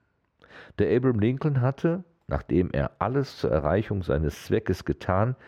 Der Abram Lincoln hatte, nachdem er alles zur Erreichung seines Zweckes getan,